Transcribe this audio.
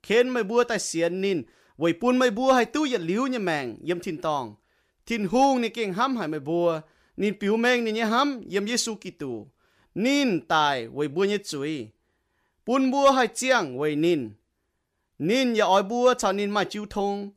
ken mai bu ta sian nin wei pun mai bu hai tu ya liu ni mang yem tin tong tin hung ni keng ham hai mai bu nin piu mang ni ni ham yem yesu ki tu nin tai wei bu ni chui pun bu hai chiang wei nin nên nhà ai bua cho nên mà chịu thông